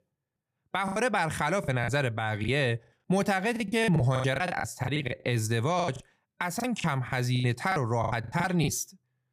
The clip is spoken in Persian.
بهاره برخلاف نظر بقیه معتقده که مهاجرت از طریق ازدواج اصلا کم تر و راحت تر نیست